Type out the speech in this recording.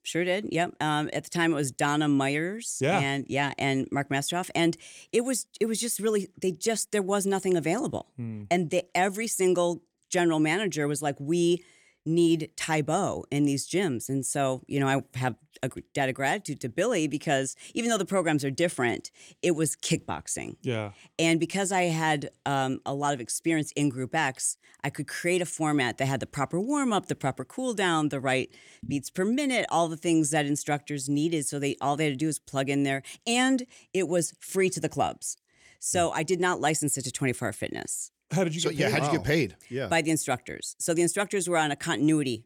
sure did yep Um, at the time it was Donna Myers yeah and yeah and Mark Masteroff and it was it was just really they just there was nothing available Hmm. and every single general manager was like we. Need Taibo in these gyms, and so you know I have a debt of gratitude to Billy because even though the programs are different, it was kickboxing. Yeah, and because I had um, a lot of experience in Group X, I could create a format that had the proper warm up, the proper cool down, the right beats per minute, all the things that instructors needed. So they all they had to do is plug in there, and it was free to the clubs. So yeah. I did not license it to Twenty Four Hour Fitness. How did you, so, get, paid? Yeah, you wow. get paid? Yeah. By the instructors. So the instructors were on a continuity